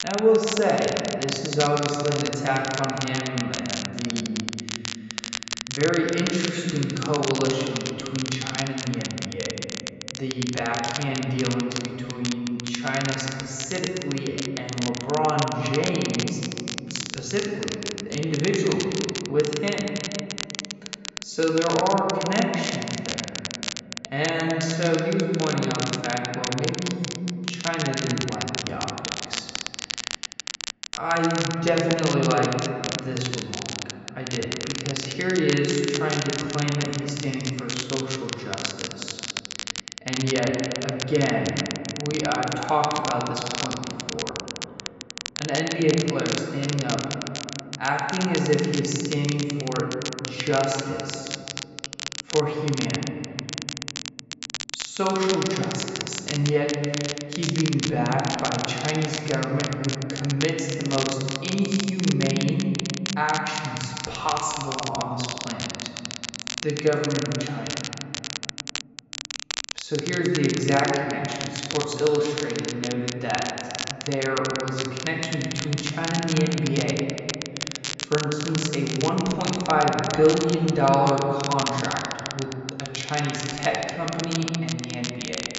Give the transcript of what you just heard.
Now, I will say, this is obviously an attack on him and the very interesting coalition between China and the NBA, the backhand dealings between China specifically and LeBron James specifically, individually, with him. So, there are connections there. And so, he was pointing out the fact well, maybe China didn't like the optics. I definitely liked this remark. I did, because here he is trying to claim that he's standing for social justice. And yet, again, we, I've talked about this point before an NBA player standing up, acting as if he's standing for justice for humanity, social justice. And yet, he's being backed by a Chinese government who commits the most inhumane actions possible on this planet the government of China. So here's the exact connection. Sports Illustrated noted that there was a connection between China and the NBA. For instance, a 1.5 billion dollar contract with a Chinese tech company and the NBA.